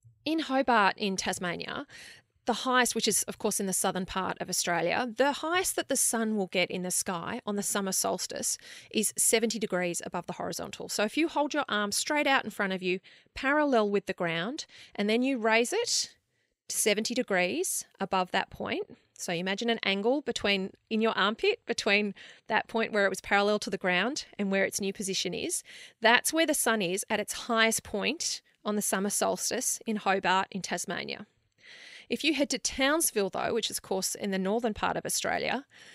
in Hobart, in Tasmania, the highest, which is of course in the southern part of Australia, the highest that the sun will get in the sky on the summer solstice is 70 degrees above the horizontal. So if you hold your arm straight out in front of you, parallel with the ground, and then you raise it to 70 degrees above that point, so, imagine an angle between in your armpit, between that point where it was parallel to the ground and where its new position is. That's where the sun is at its highest point on the summer solstice in Hobart, in Tasmania. If you head to Townsville, though, which is, of course, in the northern part of Australia,